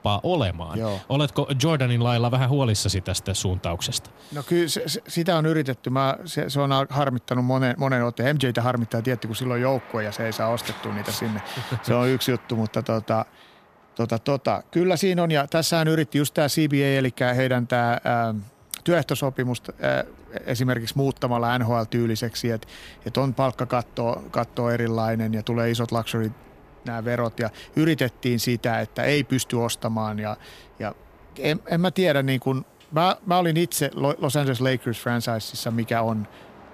olemaan. Joo. Oletko Jordanin lailla vähän huolissa tästä suuntauksesta? No kyllä se, se, sitä on yritetty. Mä se, se, on harmittanut monen, monen otteen. MJtä harmittaa tietty, kun silloin joukkue ja se ei saa ostettua niitä sinne. Se on yksi juttu, mutta tota, Tota, tota. Kyllä siinä on ja tässä yritti just tämä CBA eli heidän tämä työehtosopimus esimerkiksi muuttamalla NHL tyyliseksi, että et on palkkakatto kattoo erilainen ja tulee isot luxury nämä verot ja yritettiin sitä, että ei pysty ostamaan ja, ja en, en mä tiedä niin kun, mä, mä olin itse Los Angeles Lakers franchiseissa, mikä on